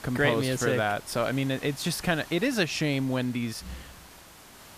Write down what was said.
composed music. for that. So I mean, it's just kind of it is a shame when these.